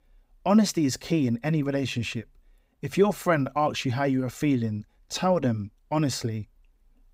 Honesty is key in any relationship. If your friend asks you how you are feeling, tell them honestly.